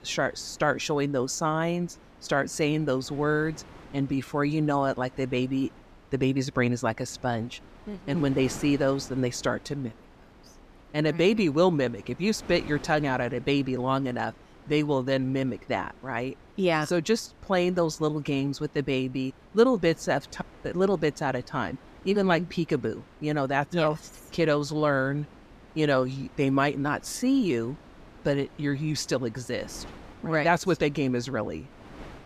start start showing those signs, start saying those words, and before you know it, like the baby, the baby's brain is like a sponge, mm-hmm. and when they see those, then they start to mimic those. And a right. baby will mimic if you spit your tongue out at a baby long enough they will then mimic that right yeah so just playing those little games with the baby little bits of t- little bits at a time even like peekaboo you know that's yes. how kiddos learn you know he, they might not see you but it, you're, you still exist right? right that's what that game is really